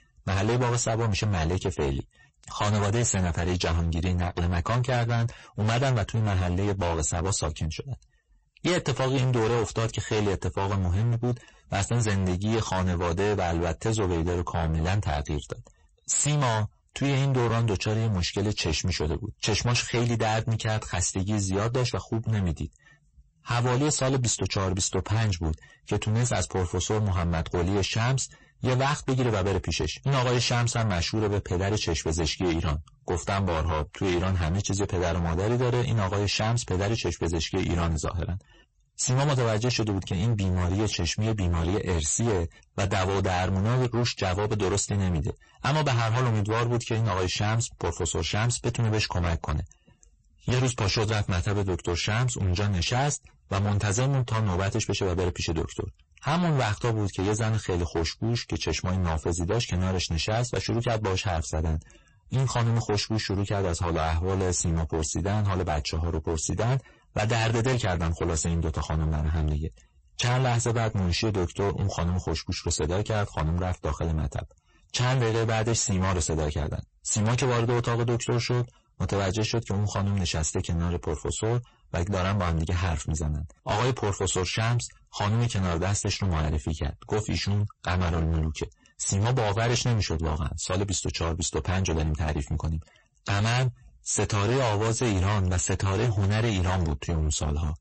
محله باغ سبا میشه ملک فعلی خانواده سه نفری جهانگیری نقل مکان کردند اومدن و توی محله باغ سبا ساکن شدند یه اتفاقی این دوره افتاد که خیلی اتفاق مهمی بود و اصلا زندگی خانواده و البته زبیده رو کاملا تغییر داد. سیما توی این دوران دچار دو یه مشکل چشمی شده بود. چشماش خیلی درد میکرد خستگی زیاد داشت و خوب نمیدید. حوالی سال 24-25 بود که تونست از پروفسور محمد قلی شمس یه وقت بگیره و بره پیشش. این آقای شمس هم مشهور به پدر چشم ایران. گفتم بارها توی ایران همه چیز پدر و مادری داره. این آقای شمس پدر چشم ایران ظاهرن. سیما متوجه شده بود که این بیماری چشمی بیماری ارسیه و دوا و روش جواب درستی نمیده اما به هر حال امیدوار بود که این آقای شمس پروفسور شمس بتونه بهش کمک کنه یه روز پاشد رفت مطب دکتر شمس اونجا نشست و منتظر مون تا نوبتش بشه و بره پیش دکتر همون وقتا بود که یه زن خیلی خوشبوش که چشمای نافذی داشت کنارش نشست و شروع کرد باش حرف زدن این خانم خوشبو شروع کرد از حال احوال سیما پرسیدن، حال بچه ها رو پرسیدن و درد دل کردن خلاصه این دوتا خانم برای هم دیگه چند لحظه بعد منشی دکتر اون خانم خوشگوش رو صدا کرد خانم رفت داخل مطب چند دقیقه بعدش سیما رو صدا کردن سیما که وارد اتاق دکتر شد متوجه شد که اون خانم نشسته کنار پروفسور و دارن با همدیگه حرف میزنند آقای پروفسور شمس خانم کنار دستش رو معرفی کرد گفت ایشون قمرالملوکه سیما باورش با نمیشد واقعا سال 24 25 رو داریم تعریف میکنیم قمر ستاره آواز ایران و ستاره هنر ایران بود توی اون سالها